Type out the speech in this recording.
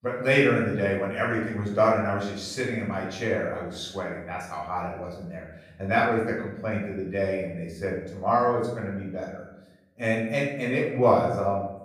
but later in the day, when everything was done and I was just sitting in my chair, I was sweating. That's how hot it was in there. And that was the complaint of the day. And they said, tomorrow it's going to be better. And and and it was, I'll